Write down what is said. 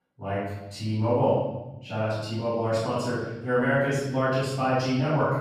like T Mobile. Shout out to T Mobile, our sponsor. They're America's largest 5G network.